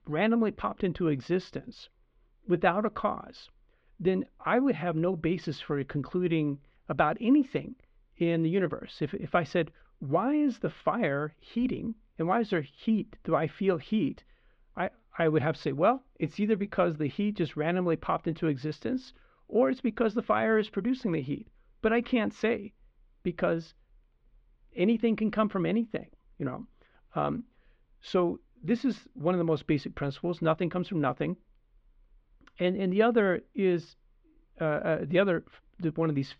randomly popped into existence without a cause, then I would have no basis for concluding about anything in the universe. if If I said, why is the fire heating and why is there heat? Do I feel heat? I, I would have to say, well, it's either because the heat just randomly popped into existence or it's because the fire is producing the heat. But I can't say because, Anything can come from anything, you know. Um, so this is one of the most basic principles: nothing comes from nothing. And, and the other is, uh, uh, the other one of these